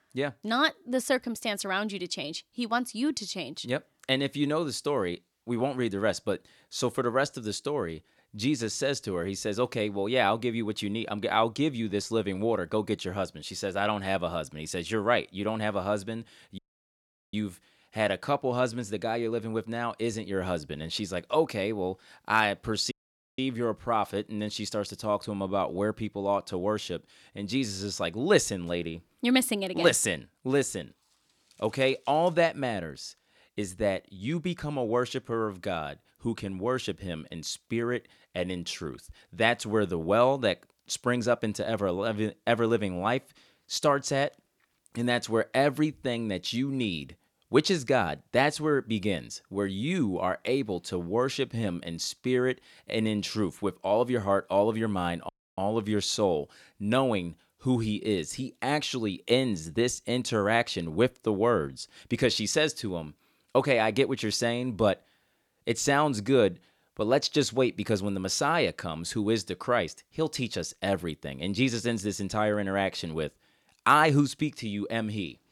yeah not the circumstance around you to change he wants you to change yep and if you know the story we won't read the rest but so for the rest of the story Jesus says to her, He says, Okay, well, yeah, I'll give you what you need. I'll give you this living water. Go get your husband. She says, I don't have a husband. He says, You're right. You don't have a husband. You've had a couple husbands. The guy you're living with now isn't your husband. And she's like, Okay, well, I perceive you're a prophet. And then she starts to talk to him about where people ought to worship. And Jesus is like, Listen, lady. You're missing it again. Listen, listen. Okay, all that matters. Is that you become a worshiper of God who can worship him in spirit and in truth? That's where the well that springs up into ever living life starts at. And that's where everything that you need, which is God, that's where it begins, where you are able to worship him in spirit and in truth with all of your heart, all of your mind, all of your soul, knowing who he is. He actually ends this interaction with the words because she says to him, okay i get what you're saying but it sounds good but let's just wait because when the messiah comes who is the christ he'll teach us everything and jesus ends this entire interaction with i who speak to you am he